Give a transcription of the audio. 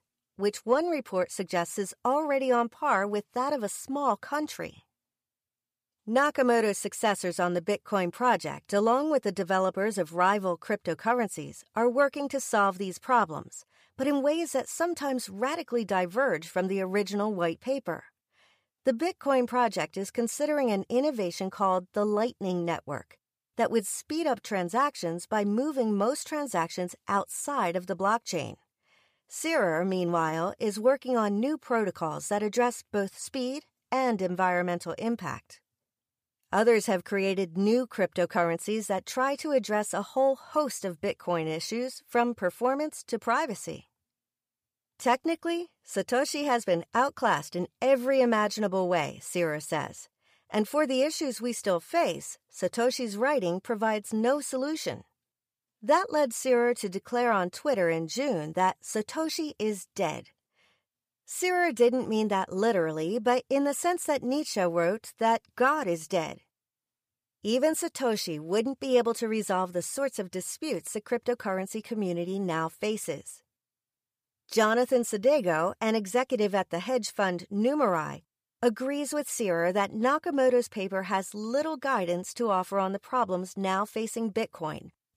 which one report suggests is already on par with that of a small country. Nakamoto's successors on the Bitcoin project, along with the developers of rival cryptocurrencies, are working to solve these problems, but in ways that sometimes radically diverge from the original white paper. The Bitcoin project is considering an innovation called the Lightning Network that would speed up transactions by moving most transactions outside of the blockchain. CIRR, meanwhile, is working on new protocols that address both speed and environmental impact others have created new cryptocurrencies that try to address a whole host of bitcoin issues from performance to privacy technically satoshi has been outclassed in every imaginable way sira says and for the issues we still face satoshi's writing provides no solution that led sira to declare on twitter in june that satoshi is dead Sierra didn't mean that literally, but in the sense that Nietzsche wrote that God is dead. Even Satoshi wouldn't be able to resolve the sorts of disputes the cryptocurrency community now faces. Jonathan Sadego, an executive at the hedge fund Numerai, agrees with Sierra that Nakamoto's paper has little guidance to offer on the problems now facing Bitcoin